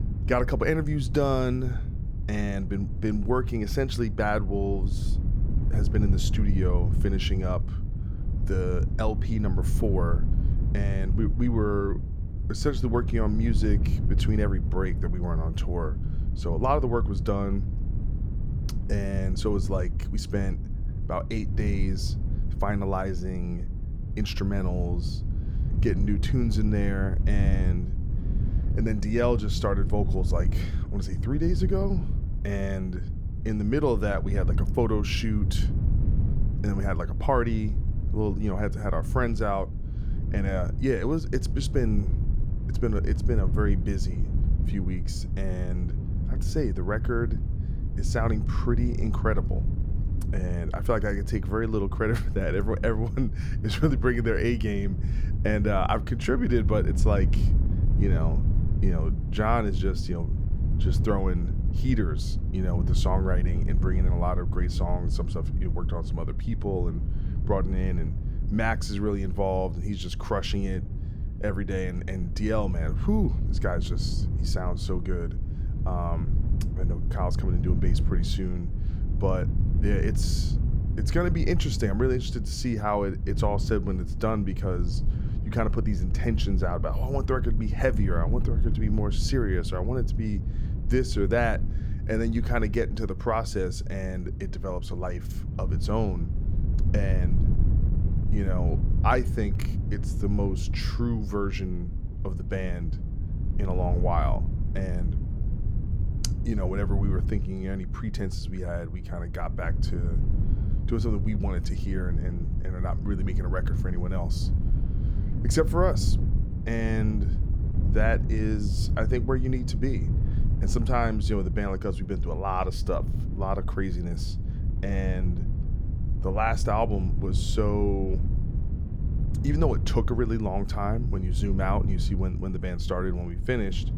got a couple interviews done and been been working. Essentially, Bad Wolves has been in the studio finishing up the LP number four. And we, we were essentially working on music between every break that we weren't on tour. So a lot of the work was done. And so it was like we spent about eight days finalizing instrumentals, getting new tunes in there. And and then DL just started vocals like I want to say three days ago. And in the middle of that, we had like a photo shoot. And then we had like a party. A little, you know, had had our friends out. And uh, yeah, it was. It's just been, it's been, a, it's been a very busy few weeks. And I have to say, the record is sounding pretty incredible. And I feel like I could take very little credit for that. Everyone, everyone is really bringing their A game, and uh, I've contributed. But it's like, you know, you know, John is just you know, just throwing heaters, you know, with the songwriting and bringing in a lot of great songs. Some stuff he you know, worked on some other people and brought in and. Max is really involved and he's just crushing it every day. And and DL man, whoo, this guy's just he sounds so good. Um, I know Kyle's coming in doing bass pretty soon, but yeah, it's it's gonna be interesting. I'm really interested to see how it, it's all said when it's done because you kind of put these intentions out about oh, I want the record to be heavier, I want the record to be more serious, or I want it to be this or that. And then you kind of get into the process and it develops a life of its own. And you know, I think it's the most true version of the band in a long while, and you know, whatever we were thinking, any pretenses we had, we kind of got back to doing something we wanted to hear, and and and are not really making a record for anyone else, except for us, and that is, I think, where you need to be. And sometimes, you know, the band like us, we've been through a lot of stuff, a lot of craziness, and. The last album was so even though it took a really long time when you zoom out and you see when when the band started, when we finished,